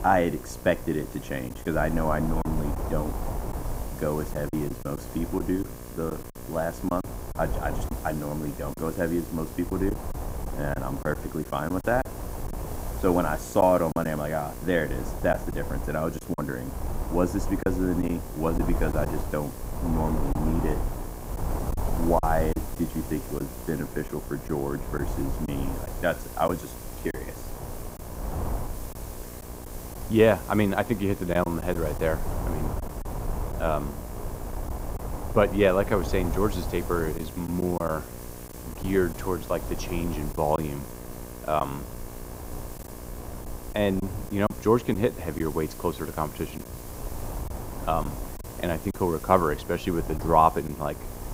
I had expected it to change because I know I normally don't go as heavy as most people do the last month. I, I just, I normally don't go as heavy as most people do, and I'm perfectly fine with that. So when I saw it on my Monday, I'm like, ah, there it is. That's the difference. And I was just wondering was this because of the knee? Was it because I just don't normally need it? why did you think it was beneficial for George versus me like that's i was just curious yeah i mean i think you hit the nail on the head right there i mean um but yeah like i was saying george's taper is more geared towards like the change in volume um and you know george can hit heavier weights closer to competition um and i think he'll recover especially with the drop in like